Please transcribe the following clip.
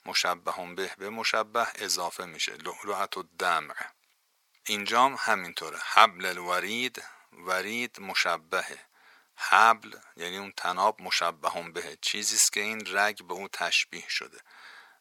مشبه هم به به مشبه اضافه میشه لعلوعت و دمع اینجا همینطوره حبل الورید ورید مشبهه حبل یعنی اون تناب مشبه هم بهه چیزیست که این رگ به اون تشبیه شده